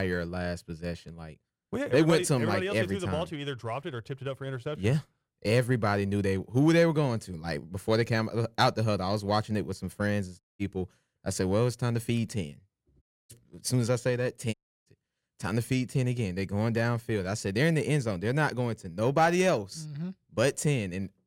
last possession. Like well, yeah, they went to him everybody, like everybody else. They every threw the ball to either dropped it or tipped it up for interception. Yeah, everybody knew they who they were going to. Like before they came out the hut, I was watching it with some friends and some people. I said, "Well, it's time to feed 10. First, as soon as I say that, ten gets it. Time to feed ten again. They're going downfield. I said, "They're in the end zone. They're not going to nobody else." Mm-hmm. But ten, and